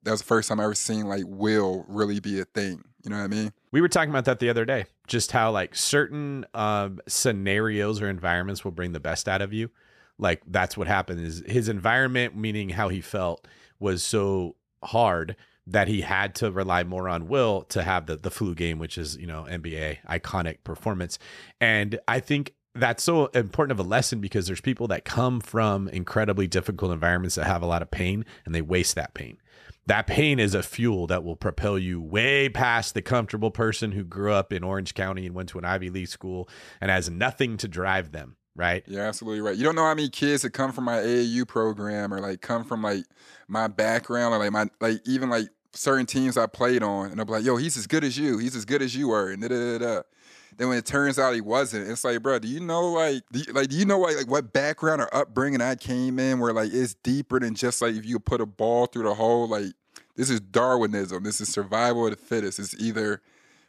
that was the first time i ever seen like will really be a thing you know what i mean we were talking about that the other day just how like certain uh, scenarios or environments will bring the best out of you like that's what happened is his environment meaning how he felt was so hard that he had to rely more on will to have the the flu game which is you know nba iconic performance and i think that's so important of a lesson because there's people that come from incredibly difficult environments that have a lot of pain and they waste that pain. That pain is a fuel that will propel you way past the comfortable person who grew up in Orange County and went to an Ivy League school and has nothing to drive them, right? You're yeah, absolutely right. You don't know how many kids that come from my AAU program or like come from like my background or like my like even like certain teams I played on and i am like, yo, he's as good as you. He's as good as you are, and da da da. da then when it turns out he wasn't it's like bro, do you know like do you, like, do you know like, like what background or upbringing i came in where like it's deeper than just like if you put a ball through the hole like this is darwinism this is survival of the fittest it's either